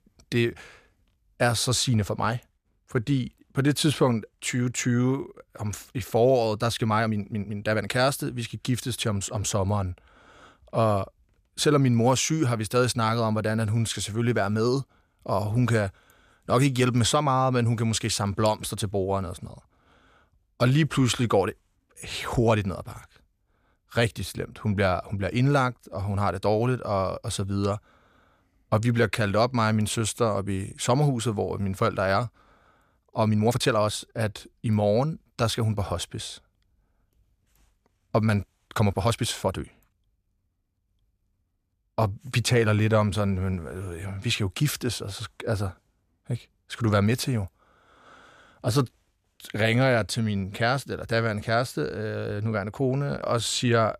det er så sigende for mig. Fordi på det tidspunkt, 2020, om, i foråret, der skal mig og min, min, min daværende kæreste, vi skal giftes til om, om, sommeren. Og selvom min mor er syg, har vi stadig snakket om, hvordan hun skal selvfølgelig være med, og hun kan nok ikke hjælpe med så meget, men hun kan måske samle blomster til borgerne og sådan noget. Og lige pludselig går det hurtigt ned ad bakke. Rigtig slemt. Hun bliver, hun bliver indlagt, og hun har det dårligt, og, og så videre. Og vi bliver kaldt op, mig og min søster, og i sommerhuset, hvor mine forældre er. Og min mor fortæller os, at i morgen, der skal hun på hospice. Og man kommer på hospice for at dø. Og vi taler lidt om sådan, vi skal jo giftes, og så, altså, ikke? skal du være med til jo? Og så ringer jeg til min kæreste, eller der var en kæreste, øh, nu er en kone, og siger,